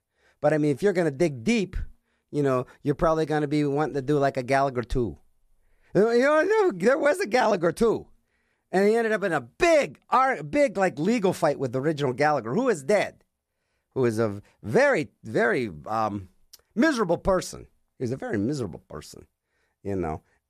but i mean, if you're going to dig deep, you know, you're probably going to be wanting to do like a Gallagher 2. You know, there was a Gallagher 2. And he ended up in a big, big, like, legal fight with the original Gallagher, who is dead, who is a very, very um, miserable person. He's a very miserable person, you know.